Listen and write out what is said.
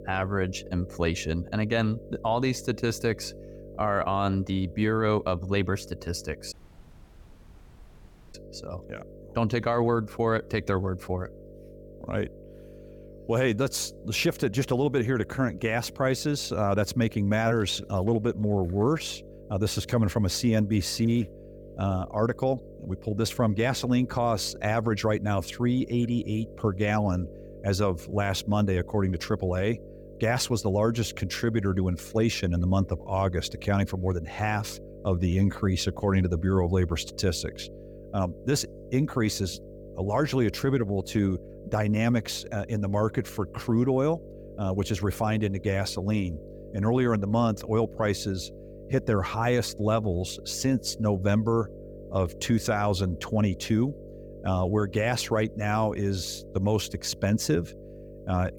average inflation. And again, th- all these statistics are on the Bureau of Labor Statistics. So yeah. don't take our word for it, take their word for it. Right well, hey, let's shift it just a little bit here to current gas prices. Uh, that's making matters a little bit more worse. Uh, this is coming from a cnbc uh, article. we pulled this from gasoline costs average right now, 388 per gallon as of last monday, according to aaa. gas was the largest contributor to inflation in the month of august, accounting for more than half of the increase, according to the bureau of labor statistics. Um, this increase is uh, largely attributable to Dynamics uh, in the market for crude oil, uh, which is refined into gasoline, and earlier in the month, oil prices hit their highest levels since November of 2022, uh, where gas right now is the most expensive. Uh,